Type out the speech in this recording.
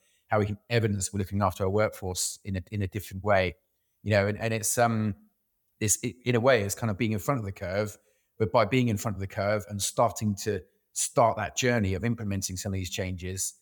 how we can evidence we're looking after our workforce in a, in a different way, you know, and, and it's um this it, in a way is kind of being in front of the curve, but by being in front of the curve and starting to start that journey of implementing some of these changes,